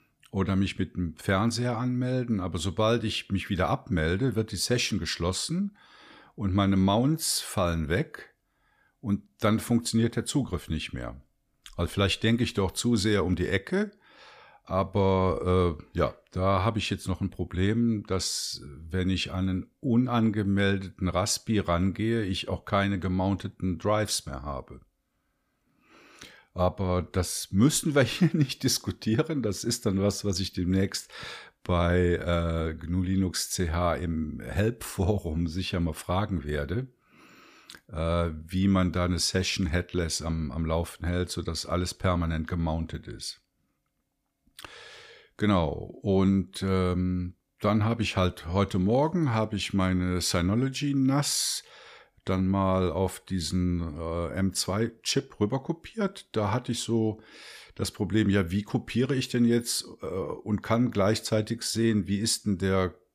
oder mich mit dem Fernseher anmelden, aber sobald ich mich wieder abmelde, wird die Session geschlossen und meine mounts fallen weg und dann funktioniert der Zugriff nicht mehr. Also vielleicht denke ich doch zu sehr um die Ecke. Aber äh, ja, da habe ich jetzt noch ein Problem, dass wenn ich an einen unangemeldeten Raspi rangehe, ich auch keine gemounteten Drives mehr habe. Aber das müssen wir hier nicht diskutieren. Das ist dann was, was ich demnächst bei äh, GNU Linux CH im Help-Forum sicher mal fragen werde, äh, wie man da eine Session Headless am, am Laufen hält, so dass alles permanent gemountet ist. Genau und ähm, dann habe ich halt heute Morgen habe ich meine Synology NAS dann mal auf diesen äh, M2 Chip rüberkopiert. Da hatte ich so das Problem ja wie kopiere ich denn jetzt äh, und kann gleichzeitig sehen wie ist denn der